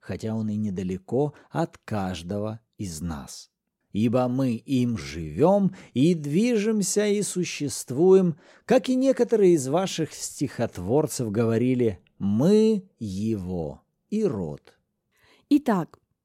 хотя Он и недалеко от каждого из нас. Ибо мы им живем и движемся и существуем, как и некоторые из ваших стихотворцев говорили, мы Его и род. Итак.